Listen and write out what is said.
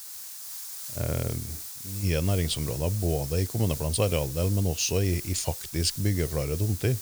nye næringsområder, både i Kommuneplanens arealdel, men også i, i faktisk byggeklare tomter